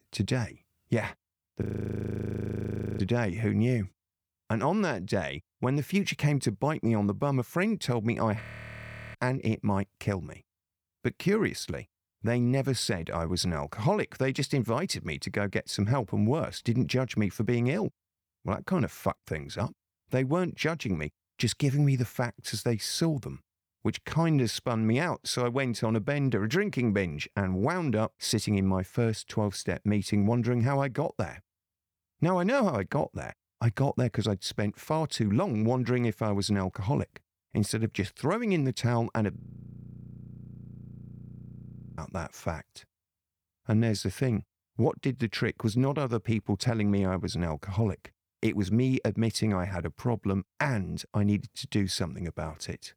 today. Yeah, the today, who knew? And on that day, when the future came to bite me on the bum, a friend told me I and it might kill me. But curiously, they never said I was an alcoholic. They just invited me to go get some help and worse, didn't judge me for being ill. Well, that kind of fucked things up. They weren't judging me, just giving me the facts as they saw them, which kind of spun me out. So I went on a bend or a drinking binge and wound up sitting in my first 12 step meeting wondering how I got there. Now I know how I got there. I got there because I'd spent far too long wondering if I was an alcoholic. Instead of just throwing in the towel and admitting about that fact. And there's the thing what did the trick was not other people telling me I was an alcoholic. It was me admitting I had a problem and I needed to do something about it.